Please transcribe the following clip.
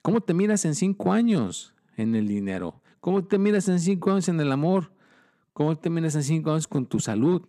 ¿Cómo te miras en cinco años en el dinero? ¿Cómo te miras en cinco años en el amor? ¿Cómo te miras en cinco años con tu salud?